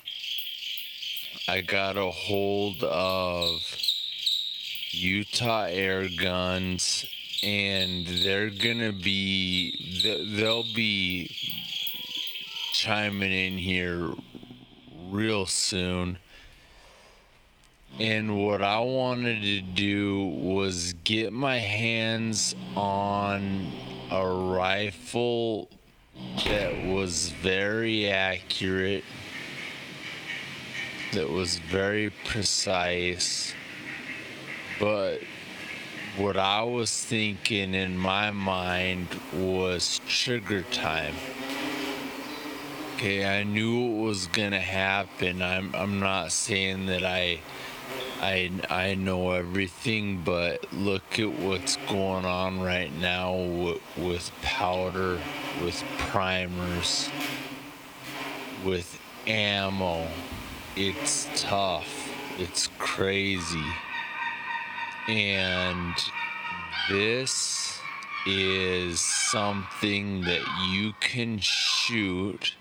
I got a hold of Utah air guns, and they're going to be they'll be chiming in here real soon. And what I wanted to do was get my hands on a rifle that was very accurate, that was very precise, but what I was thinking in my mind was trigger time. Okay, I knew what was going to happen. I'm, I'm not saying that I, I, I know everything, but look at what's going on right now with, with powder, with primers. With ammo, it's tough. It's crazy, and this is something that you can shoot